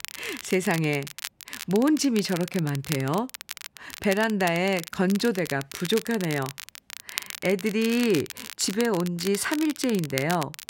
세상에, 뭔 짐이 저렇게 많대요? 베란다에 건조대가 부족하네요. 애들이 집에 온지 3일째인데요.